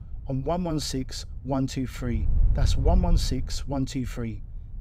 On 116123. 123